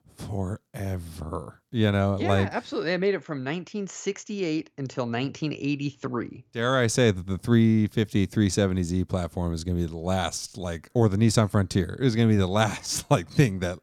Forever, you know, yeah, like absolutely, I made it from 1968 until 1983. Dare I say that the 350 370 Z platform is gonna be the last, like, or the Nissan Frontier is gonna be the last, like, thing that